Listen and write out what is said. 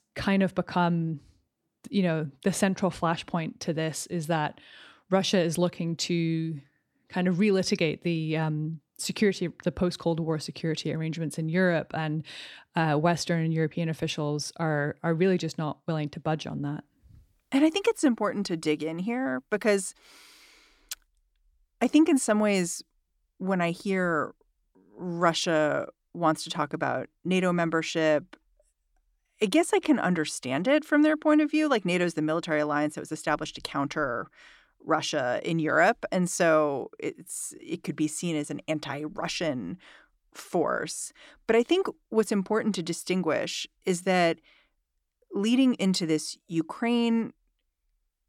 kind of become, you know, the central flashpoint to this is that russia is looking to kind of relitigate the um, security, the post-cold war security arrangements in europe. and uh, western and european officials are are really just not willing to budge on that. And I think it's important to dig in here because I think in some ways when I hear Russia wants to talk about NATO membership, I guess I can understand it from their point of view. Like NATO is the military alliance that was established to counter Russia in Europe. And so it's it could be seen as an anti-Russian force. But I think what's important to distinguish is that leading into this Ukraine